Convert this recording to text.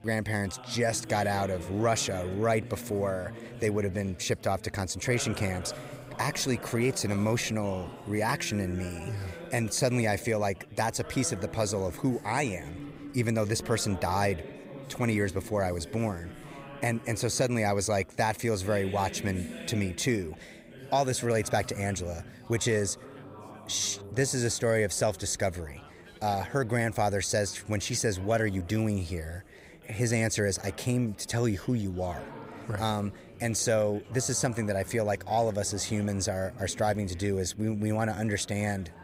grandparents just got out of russia right before they would have been shipped off to concentration camps actually creates an emotional reaction in me yeah. and suddenly i feel like that's a piece of the puzzle of who i am even though this person died 20 years before i was born and, and so suddenly I was like that feels very watchman to me too. All this relates back to Angela, which is she, this is a story of self discovery. Uh, her grandfather says when she says What are you doing here?" His answer is, "I came to tell you who you are." Right. Um, and so this is something that I feel like all of us as humans are are striving to do is we we want to understand